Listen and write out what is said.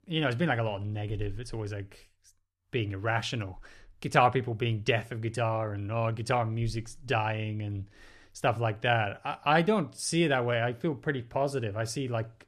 You know, it's been like a lot of negative. It's always like being irrational. Guitar people being death of guitar and oh, guitar music's dying and stuff like that. I, I don't see it that way. I feel pretty positive. I see like